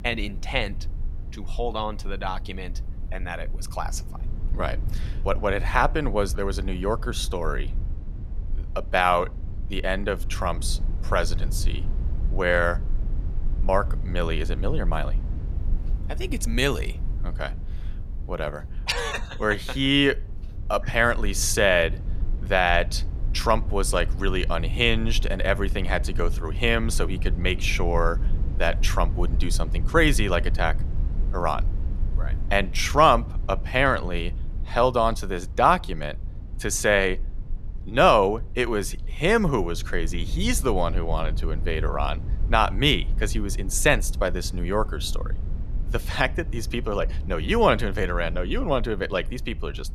and intent to hold on to the document and that it was classified right what what had happened was there was a new yorker story about the end of Trump's presidency, where Mark Milley, is it Milley or Miley? I think it's Milley. Okay. Whatever. where he apparently said that Trump was like really unhinged and everything had to go through him so he could make sure that Trump wouldn't do something crazy like attack Iran. Right. And Trump apparently held on to this document to say no it was him who was crazy he's the one who wanted to invade iran not me because he was incensed by this new yorker story the fact that these people are like no you wanted to invade iran no you wanted to invade like these people are just